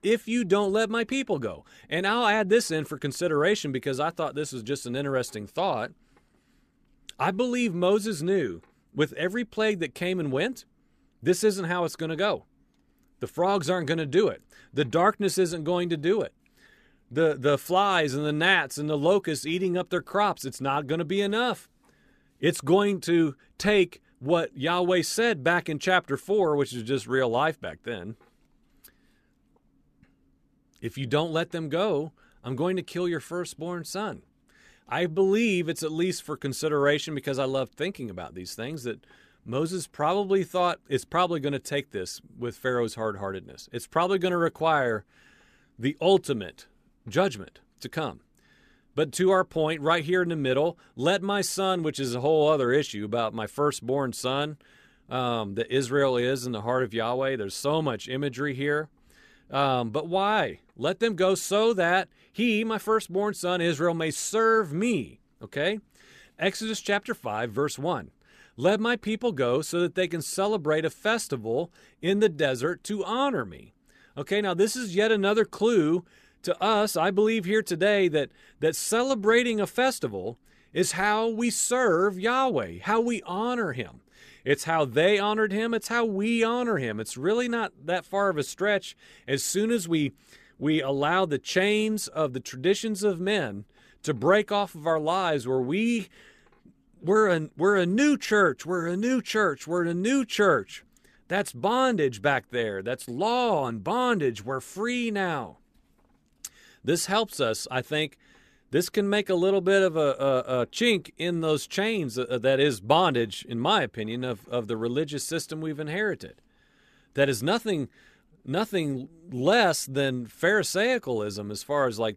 if you don't let my people go. And I'll add this in for consideration because I thought this was just an interesting thought. I believe Moses knew with every plague that came and went, this isn't how it's going to go. The frogs aren't going to do it, the darkness isn't going to do it. The, the flies and the gnats and the locusts eating up their crops, it's not going to be enough. It's going to take what Yahweh said back in chapter 4, which is just real life back then. If you don't let them go, I'm going to kill your firstborn son. I believe it's at least for consideration because I love thinking about these things that Moses probably thought it's probably going to take this with Pharaoh's hard heartedness. It's probably going to require the ultimate. Judgment to come. But to our point, right here in the middle, let my son, which is a whole other issue about my firstborn son, um, that Israel is in the heart of Yahweh. There's so much imagery here. Um, but why? Let them go so that he, my firstborn son, Israel, may serve me. Okay? Exodus chapter 5, verse 1. Let my people go so that they can celebrate a festival in the desert to honor me. Okay, now this is yet another clue. To us, I believe here today that that celebrating a festival is how we serve Yahweh, how we honor Him. It's how they honored Him, it's how we honor Him. It's really not that far of a stretch as soon as we, we allow the chains of the traditions of men to break off of our lives, where we, we're, a, we're a new church, we're a new church, we're a new church. That's bondage back there, that's law and bondage. We're free now this helps us i think this can make a little bit of a, a, a chink in those chains that is bondage in my opinion of, of the religious system we've inherited that is nothing, nothing less than pharisaicalism as far as